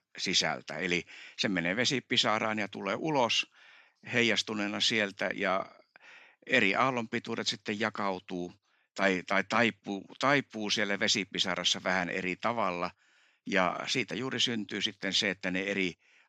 sisältä, eli se menee vesipisaraan ja tulee ulos heijastuneena sieltä ja eri aallonpituudet sitten jakautuu tai, tai taipuu, taipuu, siellä vesipisarassa vähän eri tavalla. Ja siitä juuri syntyy sitten se, että ne eri